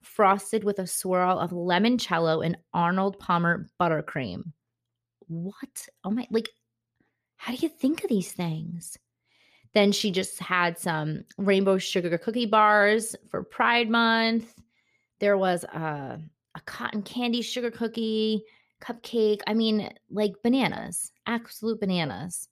Frosted with a swirl of lemoncello and Arnold Palmer buttercream. What? Oh my! Like, how do you think of these things? Then she just had some rainbow sugar cookie bars for Pride Month. There was a, a cotton candy sugar cookie cupcake. I mean, like bananas, absolute bananas.